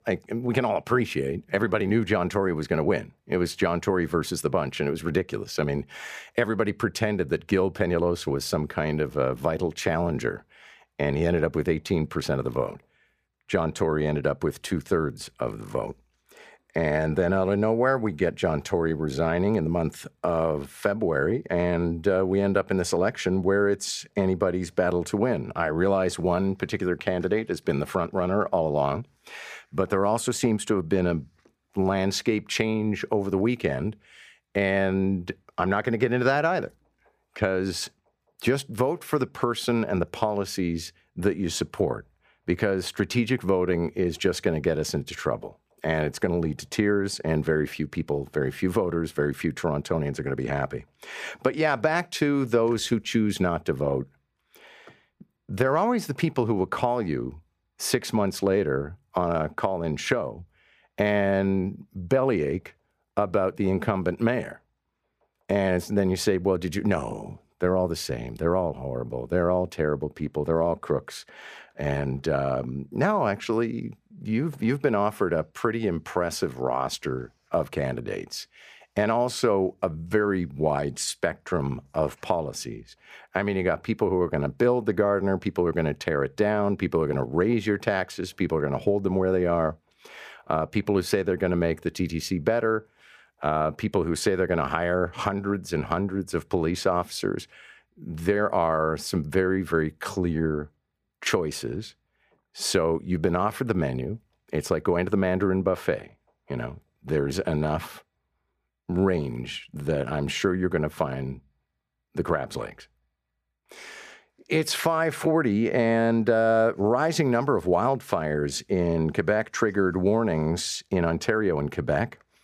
I, we can all appreciate, everybody knew John Tory was going to win. It was John Tory versus the bunch, and it was ridiculous. I mean, everybody pretended that Gil Peñalosa was some kind of a vital challenger, and he ended up with 18% of the vote. John Tory ended up with two thirds of the vote. And then out of nowhere, we get John Tory resigning in the month of February, and uh, we end up in this election where it's anybody's battle to win. I realize one particular candidate has been the front runner all along, but there also seems to have been a landscape change over the weekend. And I'm not going to get into that either because just vote for the person and the policies that you support because strategic voting is just going to get us into trouble. And it's going to lead to tears, and very few people, very few voters, very few Torontonians are going to be happy. But yeah, back to those who choose not to vote. There are always the people who will call you six months later on a call in show and bellyache about the incumbent mayor. And then you say, well, did you? No. They're all the same, they're all horrible. They're all terrible people, they're all crooks. And um, now actually, you've, you've been offered a pretty impressive roster of candidates and also a very wide spectrum of policies. I mean, you've got people who are going to build the gardener, people who are going to tear it down, people who are going to raise your taxes, people who are going to hold them where they are, uh, people who say they're going to make the TTC better, uh, people who say they're going to hire hundreds and hundreds of police officers. there are some very, very clear choices. so you've been offered the menu. it's like going to the mandarin buffet. you know, there's enough range that i'm sure you're going to find the crabs legs. it's 5.40 and uh, rising number of wildfires in quebec triggered warnings in ontario and quebec.